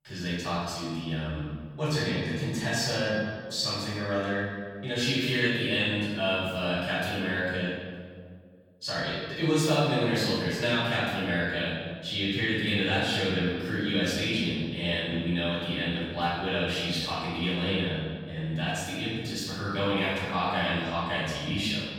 they talked to the, um, what's her name? The Contessa something or other. You know, she appeared at the end of uh, Captain America. Sorry, it, it was Falcon and Winter Soldier. It's now Captain America. She appeared at the end of that show to recruit U.S. Agent, and we know at the end of Black Widow, she's talking to Elena, and that's the impetus for her going after Hawkeye in the Hawkeye TV show.